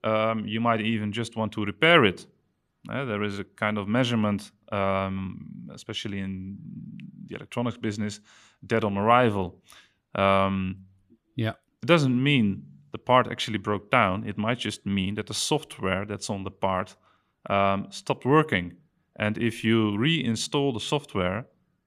um, you might even just want to repair it. Uh, there is a kind of measurement. Um, especially in the electronics business, dead on arrival. Um, yeah, it doesn't mean the part actually broke down. It might just mean that the software that's on the part um, stopped working. And if you reinstall the software,